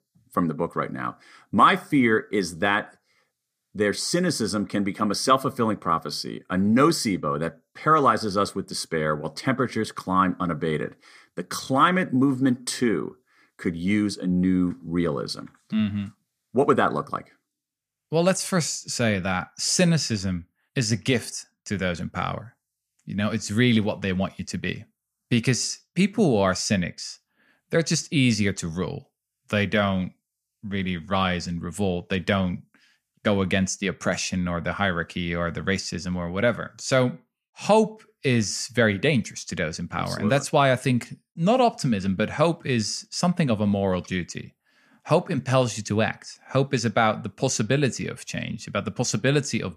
From the book right now. My fear is that their cynicism can become a self-fulfilling prophecy, a nocebo that paralyzes us with despair while temperatures climb unabated. The climate movement too could use a new realism. Mm -hmm. What would that look like? Well, let's first say that cynicism is a gift to those in power. You know, it's really what they want you to be. Because people who are cynics, they're just easier to rule. They don't really rise and revolt they don't go against the oppression or the hierarchy or the racism or whatever so hope is very dangerous to those in power Absolutely. and that's why i think not optimism but hope is something of a moral duty hope impels you to act hope is about the possibility of change about the possibility of